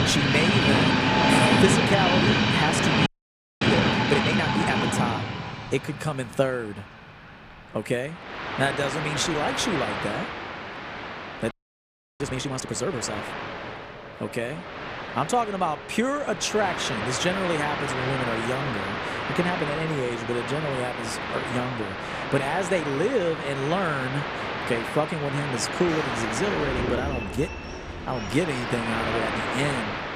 she may then physicality has to be there but it may not be at the top it could come in third okay that doesn't mean she likes you like that that just means she wants to preserve herself okay i'm talking about pure attraction this generally happens when women are younger it can happen at any age but it generally happens younger but as they live and learn okay fucking with him is cool and is exhilarating but i don't get i don't get anything out of it at the end